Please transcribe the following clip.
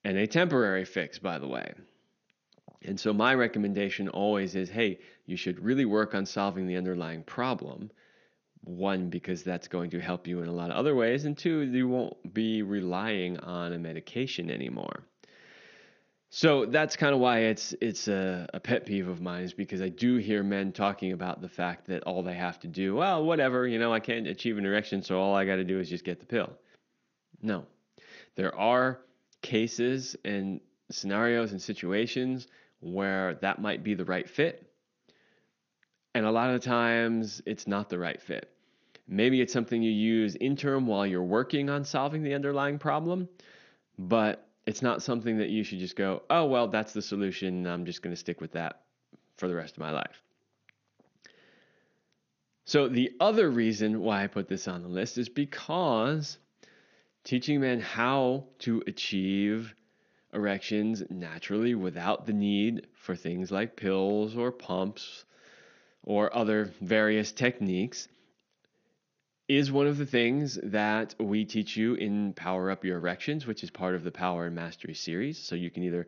and a temporary fix, by the way. And so, my recommendation always is hey, you should really work on solving the underlying problem one because that's going to help you in a lot of other ways and two you won't be relying on a medication anymore so that's kind of why it's, it's a, a pet peeve of mine is because i do hear men talking about the fact that all they have to do well whatever you know i can't achieve an erection so all i got to do is just get the pill no there are cases and scenarios and situations where that might be the right fit and a lot of the times it's not the right fit Maybe it's something you use interim while you're working on solving the underlying problem, but it's not something that you should just go, oh, well, that's the solution. I'm just going to stick with that for the rest of my life. So, the other reason why I put this on the list is because teaching men how to achieve erections naturally without the need for things like pills or pumps or other various techniques is one of the things that we teach you in Power Up Your Erections which is part of the Power and Mastery series so you can either